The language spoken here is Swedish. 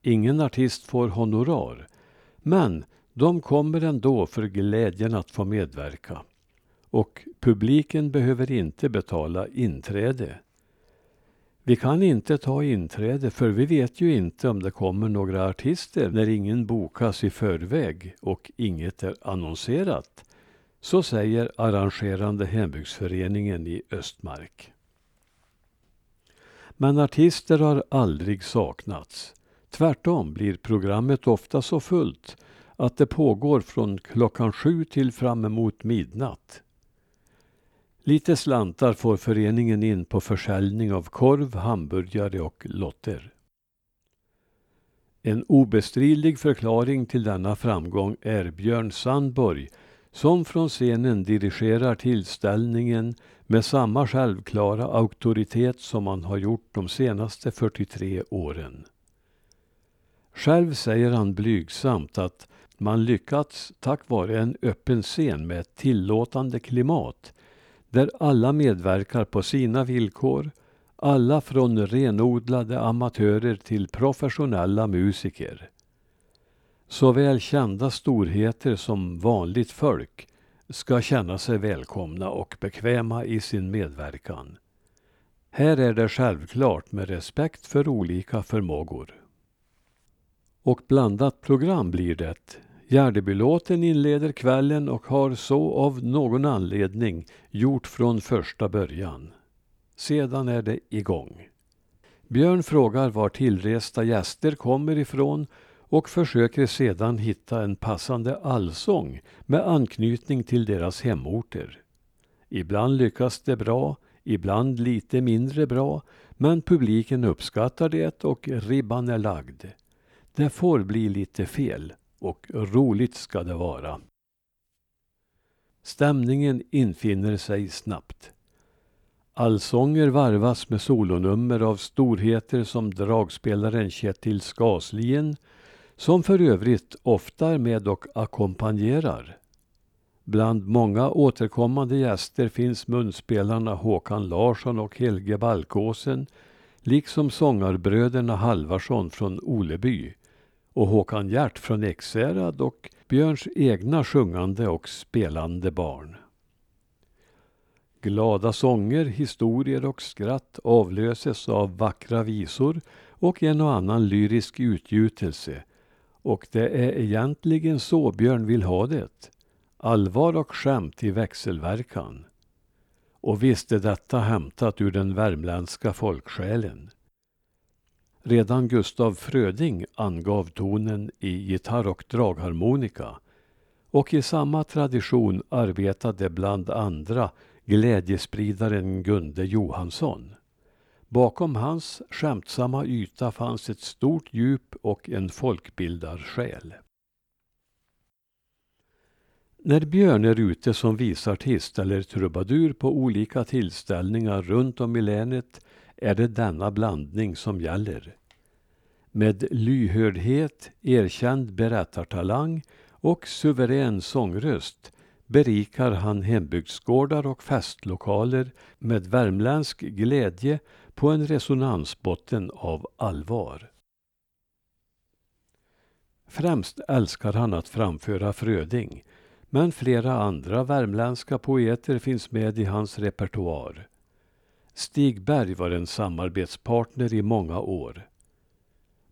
Ingen artist får honorar, men de kommer ändå för glädjen att få medverka. Och publiken behöver inte betala inträde. Vi kan inte ta inträde, för vi vet ju inte om det kommer några artister när ingen bokas i förväg och inget är annonserat. Så säger arrangerande hembygdsföreningen i Östmark. Men artister har aldrig saknats. Tvärtom blir programmet ofta så fullt att det pågår från klockan sju till fram emot midnatt. Lite slantar får föreningen in på försäljning av korv, hamburgare och lotter. En obestridlig förklaring till denna framgång är Björn Sandborg som från scenen dirigerar tillställningen med samma självklara auktoritet som man har gjort de senaste 43 åren. Själv säger han blygsamt att man lyckats tack vare en öppen scen med ett tillåtande klimat, där alla medverkar på sina villkor. Alla från renodlade amatörer till professionella musiker. Såväl kända storheter som vanligt folk ska känna sig välkomna och bekväma i sin medverkan. Här är det självklart, med respekt för olika förmågor. Och blandat program blir det. Gärdebylåten inleder kvällen och har så av någon anledning gjort från första början. Sedan är det igång. Björn frågar var tillresta gäster kommer ifrån och försöker sedan hitta en passande allsång med anknytning till deras hemorter. Ibland lyckas det bra, ibland lite mindre bra men publiken uppskattar det och ribban är lagd. Det får bli lite fel, och roligt ska det vara! Stämningen infinner sig snabbt. Allsånger varvas med solonummer av storheter som dragspelaren till Skaslien som för övrigt ofta med och ackompanjerar. Bland många återkommande gäster finns munspelarna Håkan Larsson och Helge Balkåsen liksom sångarbröderna Halvarsson från Oleby och Håkan Hjärt från Exerad och Björns egna sjungande och spelande barn. Glada sånger, historier och skratt avlöses av vackra visor och en och annan lyrisk utgjutelse och det är egentligen så Björn vill ha det, allvar och skämt i växelverkan. Och visste detta hämtat ur den värmländska folksjälen. Redan Gustav Fröding angav tonen i gitarr och dragharmonika och i samma tradition arbetade bland andra glädjespridaren Gunde Johansson. Bakom hans skämtsamma yta fanns ett stort djup och en själ. När Björn är ute som visartist eller trubadur på olika tillställningar runt om i länet är det denna blandning som gäller. Med lyhördhet, erkänd berättartalang och suverän sångröst berikar han hembygdsgårdar och festlokaler med värmländsk glädje på en resonansbotten av allvar. Främst älskar han att framföra Fröding men flera andra värmländska poeter finns med i hans repertoar. Stig Berg var en samarbetspartner i många år.